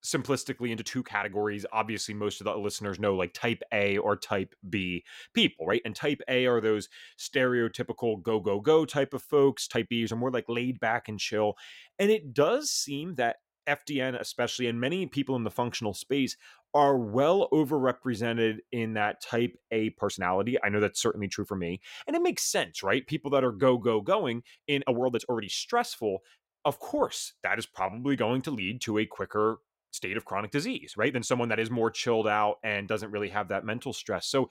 Simplistically, into two categories. Obviously, most of the listeners know like type A or type B people, right? And type A are those stereotypical go, go, go type of folks. Type Bs are more like laid back and chill. And it does seem that FDN, especially, and many people in the functional space are well overrepresented in that type A personality. I know that's certainly true for me. And it makes sense, right? People that are go, go, going in a world that's already stressful. Of course, that is probably going to lead to a quicker state of chronic disease, right? Than someone that is more chilled out and doesn't really have that mental stress. So,